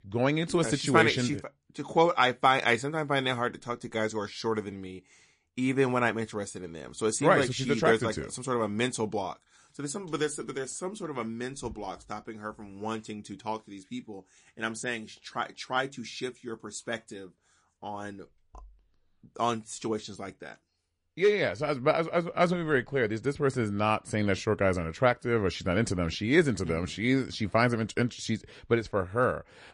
going into a yeah, situation. She's finding, she's, to quote i find i sometimes find it hard to talk to guys who are shorter than me even when i'm interested in them so it seems right, like so she's she there's like to. some sort of a mental block so there's some but there's, but there's some sort of a mental block stopping her from wanting to talk to these people and i'm saying try try to shift your perspective on on situations like that yeah, yeah, yeah. So, but I want I was, I was to be very clear. This this person is not saying that short guys aren't attractive, or she's not into them. She is into them. She she finds them. In, in, she's, but it's for her.